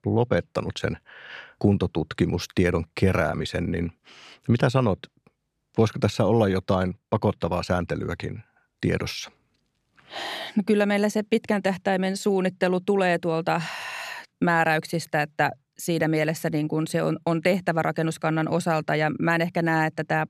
lopettanut sen kuntotutkimustiedon keräämisen. Niin mitä sanot? voisiko tässä olla jotain pakottavaa sääntelyäkin tiedossa? No kyllä, meillä se pitkän tähtäimen suunnittelu tulee tuolta määräyksistä, että siinä mielessä niin kun se on, on, tehtävä rakennuskannan osalta ja mä en ehkä näe, että tämä